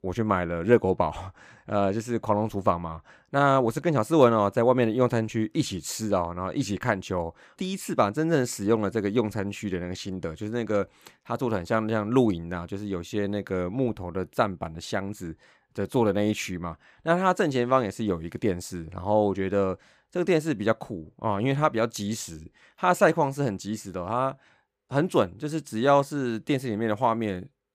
我去买了热狗堡，呃，就是狂龙厨房嘛。那我是跟小诗文哦，在外面的用餐区一起吃哦，然后一起看球。第一次吧，真正使用了这个用餐区的那个心得，就是那个他做的很像像露营啊，就是有些那个木头的站板的箱子。做的那一区嘛，那它正前方也是有一个电视，然后我觉得这个电视比较酷啊、嗯，因为它比较及时，它的赛况是很及时的，它很准，就是只要是电视里面的画面